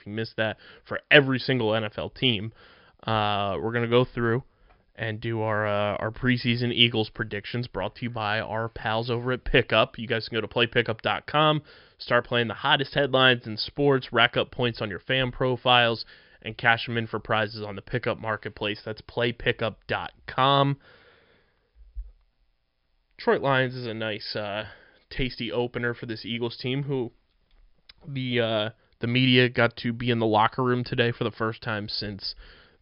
you missed that for every single NFL team, uh, we're going to go through and do our uh, our preseason Eagles predictions brought to you by our pals over at PickUp. You guys can go to playpickup.com, start playing the hottest headlines in sports, rack up points on your fan profiles and cash them in for prizes on the pickup marketplace. That's playpickup.com. Detroit Lions is a nice uh, tasty opener for this Eagles team who the uh, the media got to be in the locker room today for the first time since